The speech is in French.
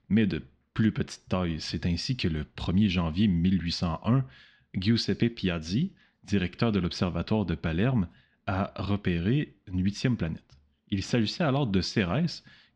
mais de plus petite taille. C'est ainsi que le 1er janvier 1801, Giuseppe Piazzi, directeur de l'Observatoire de Palerme, a repéré une huitième planète. Il s'agissait alors de Cérès,